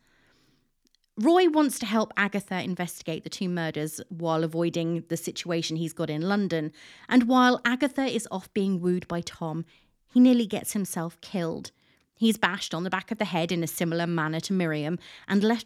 Roy wants to help Agatha investigate the two murders while avoiding the situation he's got in London. And while Agatha is off being wooed by Tom, he nearly gets himself killed. He's bashed on the back of the head in a similar manner to Miriam and